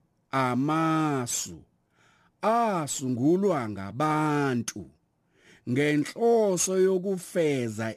amasu asungulwa ngabantu ngenhloso yokufeza